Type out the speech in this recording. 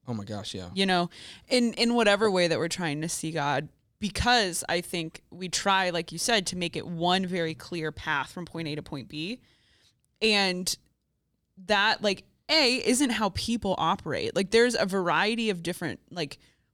oh my gosh yeah you know in in whatever way that we're trying to see god because i think we try like you said to make it one very clear path from point a to point b and that like a isn't how people operate like there's a variety of different like